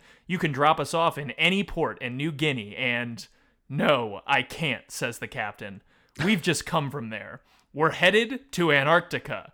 You can drop us off in any port in New Guinea and. No, I can't, says the captain. We've just come from there. We're headed to Antarctica